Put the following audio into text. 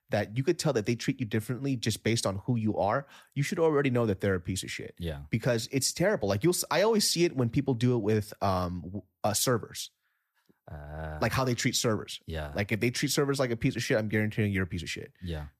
that you could tell that they treat you differently just based on who you are you should already know that they're a piece of shit yeah because it's terrible like you'll i always see it when people do it with um, uh, servers Uh, Like how they treat servers. Yeah. Like if they treat servers like a piece of shit, I'm guaranteeing you're a piece of shit.